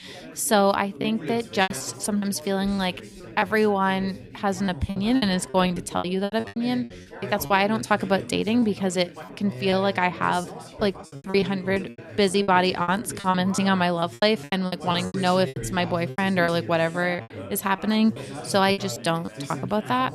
so i think that just sometimes feeling like everyone has an opinion and is going to tell you that opinion like that's why i don't talk about dating because it can feel like i have like 300 busybody aunts commenting on my love life and like wanting to know if it's my boyfriend or like whatever is happening so I just don't talk about that.